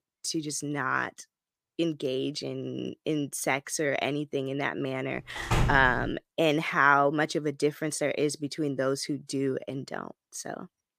to just not engage in in sex or anything in that manner. Um, and how much of a difference there is between those who do and don't. So